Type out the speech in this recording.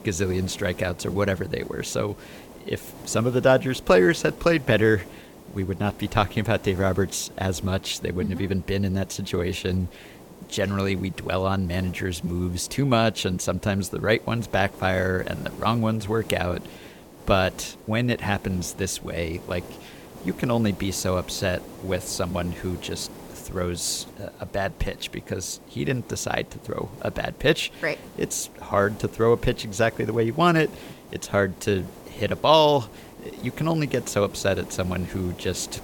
a gazillion strikeouts or whatever they were so if some of the Dodgers players had played better we would not be talking about Dave Roberts as much they wouldn't mm-hmm. have even been in that situation generally we dwell on managers moves too much and sometimes the right ones backfire and the wrong ones work out but when it happens this way, like you can only be so upset with someone who just throws a bad pitch because he didn't decide to throw a bad pitch. Right. It's hard to throw a pitch exactly the way you want it. It's hard to hit a ball. You can only get so upset at someone who just